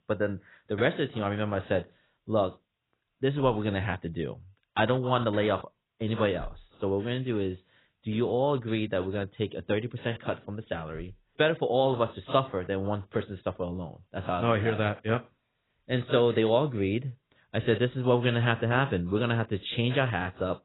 but then the rest of the team i remember i said look this is what we're going to have to do i don't want to lay off anybody else so what we're going to do is do you all agree that we're going to take a 30% cut from the salary better for all of us to suffer than one person to suffer alone that's how oh, I, I hear that. that yep and so they all agreed i said this is what we're going to have to happen we're going to have to change our hats up